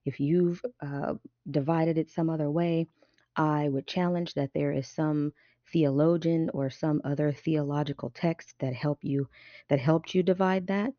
If you've uh, divided it some other way, I would challenge that there is some theologian or some other theological text that helped you that helped you divide that.